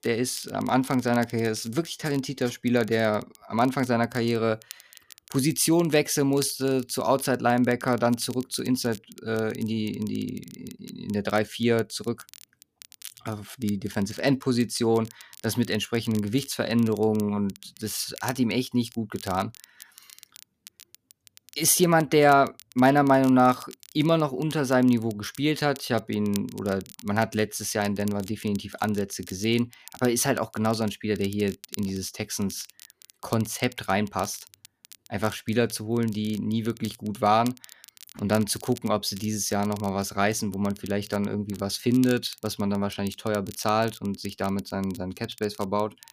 der ist am Anfang seiner Karriere ist wirklich talentierter Spieler, der am Anfang seiner Karriere Position wechseln musste zu Outside Linebacker, dann zurück zu Inside äh, in die, in die, in der 3-4 zurück auf die Defensive End Position, das mit entsprechenden Gewichtsveränderungen und das hat ihm echt nicht gut getan. Ist jemand, der meiner Meinung nach immer noch unter seinem Niveau gespielt hat. Ich habe ihn oder man hat letztes Jahr in Denver definitiv Ansätze gesehen, aber ist halt auch genauso ein Spieler, der hier in dieses Texans-Konzept reinpasst einfach Spieler zu holen, die nie wirklich gut waren und dann zu gucken, ob sie dieses Jahr noch mal was reißen, wo man vielleicht dann irgendwie was findet, was man dann wahrscheinlich teuer bezahlt und sich damit seinen sein Capspace verbaut.